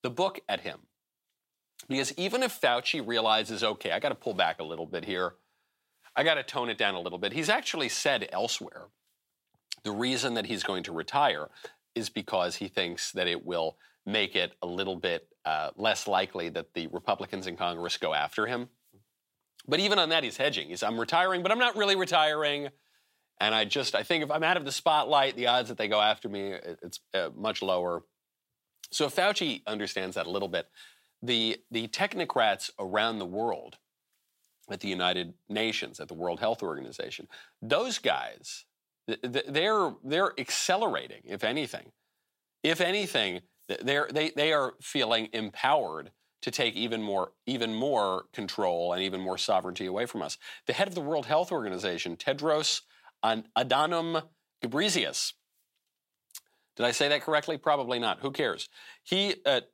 the book at him. Because even if Fauci realizes, OK, I got to pull back a little bit here, I got to tone it down a little bit, he's actually said elsewhere the reason that he's going to retire is because he thinks that it will make it a little bit uh, less likely that the Republicans in Congress go after him. But even on that, he's hedging. He's, I'm retiring, but I'm not really retiring. And I just, I think if I'm out of the spotlight, the odds that they go after me, it's much lower. So Fauci understands that a little bit. The, the technocrats around the world, at the United Nations, at the World Health Organization, those guys, they're, they're accelerating, if anything. If anything, they, they are feeling empowered to take even more even more control and even more sovereignty away from us. The head of the World Health Organization Tedros Adanum Ghebreyesus. Did I say that correctly? Probably not. Who cares? He uh,